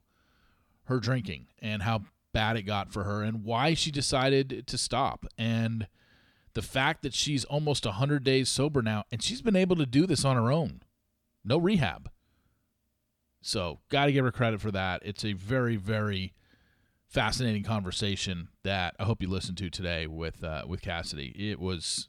her drinking and how bad it got for her and why she decided to stop and the fact that she's almost a hundred days sober now, and she's been able to do this on her own. No rehab. So gotta give her credit for that. It's a very, very fascinating conversation that I hope you listen to today with uh, with Cassidy it was